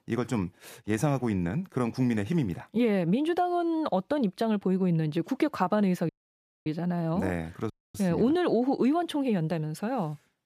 이걸 좀 예상하고 있는 그런 국민의 힘입니다. 예, 민주당은 어떤 입장을 보이고 있는지 국회 과반 의석이잖아요. 네, 그렇습니다. 예, 오늘 오후 의원총회 연다면서요.